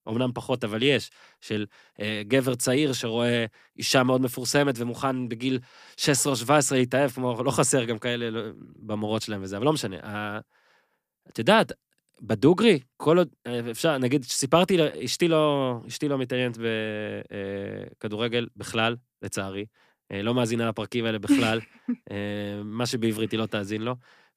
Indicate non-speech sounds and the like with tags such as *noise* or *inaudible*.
אמנם פחות, אבל יש, של אה, גבר צעיר שרואה אישה מאוד מפורסמת ומוכן בגיל 16-17 או להתאהב, כמו, לא חסר גם כאלה לא, במורות שלהם וזה, אבל לא משנה. אה, את יודעת, בדוגרי, כל עוד, אפשר, נגיד, סיפרתי, אשתי לא, לא מתעניינת בכדורגל בכלל, לצערי, לא מאזינה לפרקים האלה בכלל, *laughs* מה שבעברית היא לא תאזין לו,